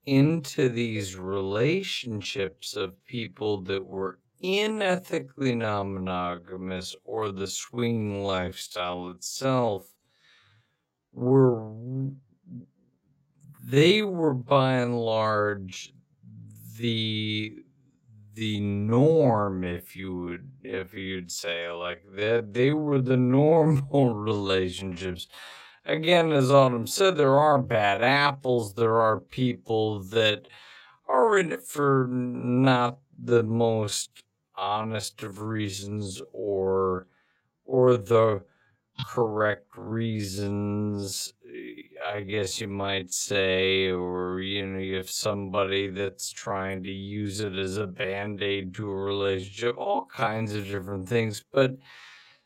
into these relationships of people that were in ethically non-monogamous or the swinging lifestyle itself were they were by and large the the norm, if you would, if you'd say like that, they, they were the normal relationships. Again, as Autumn said, there are bad apples. There are people that are in it for not the most honest of reasons, or or the correct reasons i guess you might say or you know you have somebody that's trying to use it as a band-aid to a relationship all kinds of different things but